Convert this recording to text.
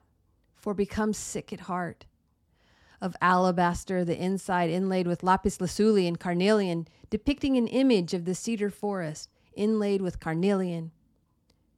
for become sick at heart. Of alabaster, the inside inlaid with lapis lazuli and carnelian, depicting an image of the cedar forest, inlaid with carnelian.